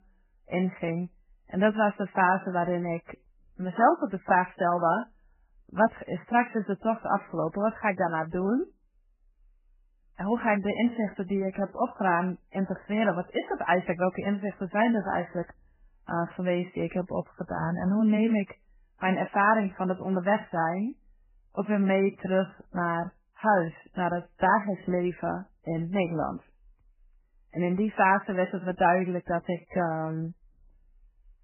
inging. En dat was de fase waarin ik mezelf op de vraag stelde: wat is, straks is de tocht afgelopen? Wat ga ik daarna doen? En hoe ga ik de inzichten die ik heb opgedaan integreren? Wat is het eigenlijk? Welke inzichten zijn dat eigenlijk uh, geweest die ik heb opgedaan? En hoe neem ik mijn ervaring van het onderweg zijn ook weer mee terug naar Huis naar het dagelijks leven in Nederland. En in die fase werd het me duidelijk dat ik um,